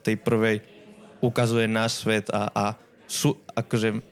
tej prvej ukazuje na svet a, a sú, akože